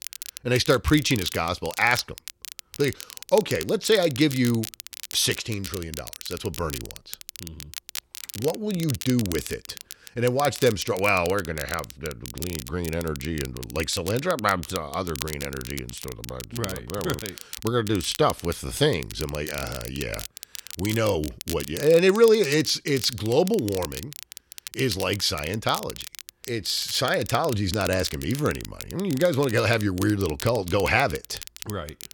and they start preaching his gospel. Ask them, like, okay, let's say I give you sixteen trillion dollars. That's what Bernie wants. Mm-hmm. What will you do with it? And then watch them start, Well, we're going to have the green, green energy and like solar, other green energy, and store the right. We're going to do stuff with the things. I'm like, uh-huh, yeah, we know what you. And it really, it's it's global warming, is like Scientology. It's Scientology's not asking me for any money. I mean, you guys want to go have your weird little cult, go have it, right?